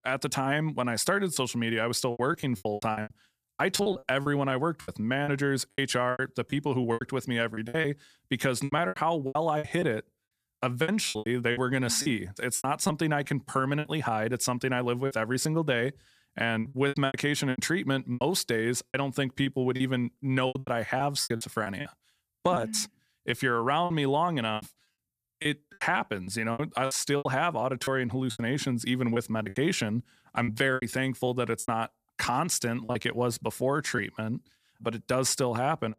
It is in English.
At the time when I started social media, I was still working full time. I told everyone I worked with managers, HR, the people who worked with me every day because no matter how well I hit it, eventually they were going to see. It's not something I can permanently hide, it's something I live with every single day. And with medication and treatment, most days I don't think people would even know that I have schizophrenia. But mm-hmm. if you're around me long enough, it happens, you know. I still have auditory and hallucinations even with medication. I'm very thankful that it's not constant like it was before treatment, but it does still happen.